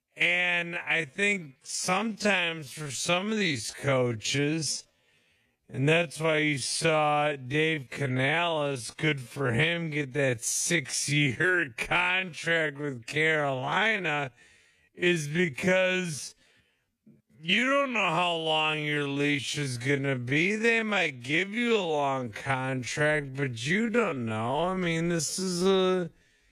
and i think sometimes for some of these coaches and that's why you saw Dave Canales good for him get that 6 year contract with carolina is because you don't know how long your leash is going to be they might give you a long contract but you don't know i mean this is a